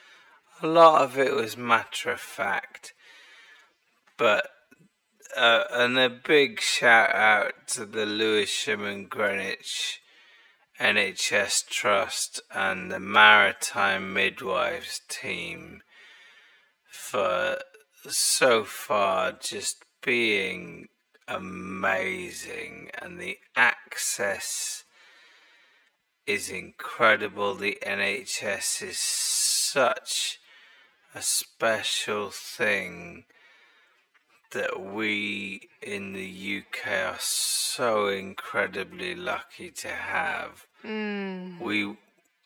a lot of it was matter of fact, but uh, and a big shout out to the Lewisham and Greenwich NHS Trust and the Maritime Midwives Team. For so far, just being amazing, and the access is incredible. The NHS is such a special thing that we in the UK are so incredibly lucky to have. Mm. We,